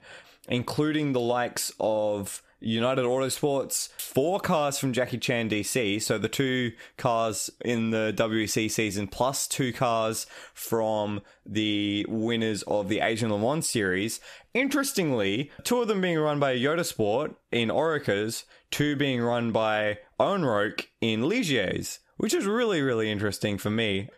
including the likes of United Autosports, four cars from Jackie Chan DC, so the two cars in the WEC season plus two cars from the winners of the Asian Le Mans series. Interestingly, two of them being run by Yoda Sport in Orica's, two being run by Ownroke in Ligier's. Which is really, really interesting for me